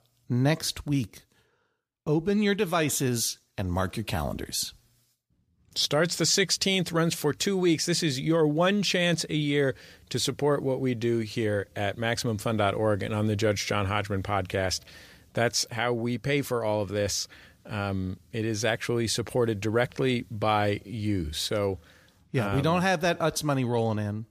next week. Open your devices and mark your calendars. Starts the 16th, runs for two weeks. This is your one chance a year to support what we do here at MaximumFund.org and on the Judge John Hodgman podcast. That's how we pay for all of this. Um it is actually supported directly by you, so um, yeah we don't have that Uts money rolling in